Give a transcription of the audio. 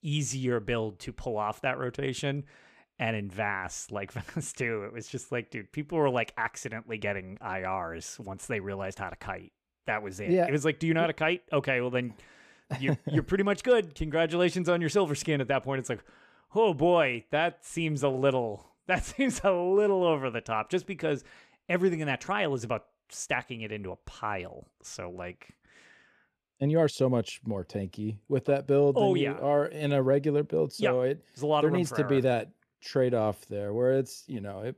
easier build to pull off that rotation and in vast like vast too, it was just like dude people were like accidentally getting irs once they realized how to kite that was it yeah. it was like do you know how to kite okay well then you're, you're pretty much good congratulations on your silver skin at that point it's like oh boy that seems a little that seems a little over the top just because everything in that trial is about stacking it into a pile so like and you are so much more tanky with that build oh, than yeah. you are in a regular build so yeah. it There's a lot there needs to error. be that Trade off there where it's you know it